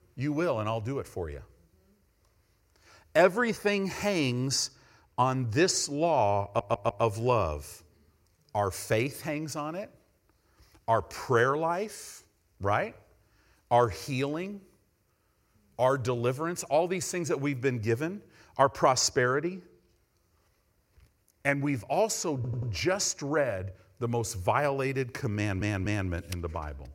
you will and i'll do it for you everything hangs on this law of love, our faith hangs on it, our prayer life, right? Our healing, our deliverance, all these things that we've been given, our prosperity. And we've also just read the most violated commandment in the Bible